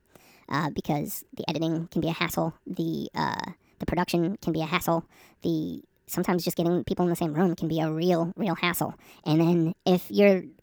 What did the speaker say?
because the editing can be a hassle the, uh, the production can be a hassle the, sometimes just getting people in the same room can be a real real hassle and then if you're